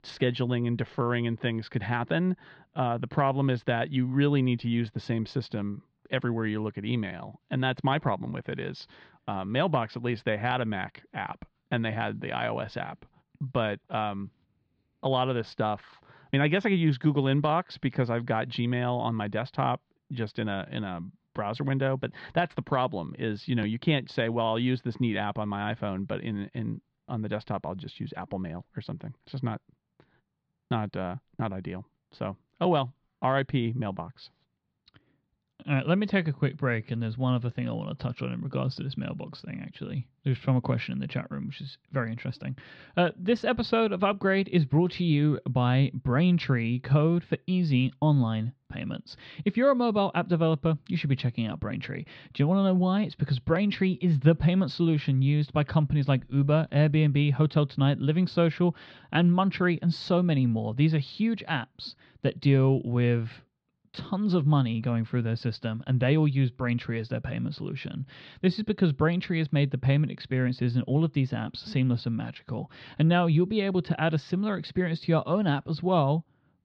scheduling and deferring and things could happen. Uh, the problem is that you really need to use the same system everywhere you look at email, and that's my problem with it. Is uh, Mailbox at least they had a Mac app and they had the iOS app but um, a lot of this stuff i mean i guess i could use google inbox because i've got gmail on my desktop just in a in a browser window but that's the problem is you know you can't say well i'll use this neat app on my iphone but in in on the desktop i'll just use apple mail or something it's just not not uh, not ideal so oh well rip mailbox alright let me take a quick break and there's one other thing i want to touch on in regards to this mailbox thing actually there's from a question in the chat room which is very interesting uh, this episode of upgrade is brought to you by braintree code for easy online payments if you're a mobile app developer you should be checking out braintree do you want to know why it's because braintree is the payment solution used by companies like uber airbnb hotel tonight living social and munchery and so many more these are huge apps that deal with Tons of money going through their system, and they all use Braintree as their payment solution. This is because Braintree has made the payment experiences in all of these apps seamless and magical. And now you'll be able to add a similar experience to your own app as well.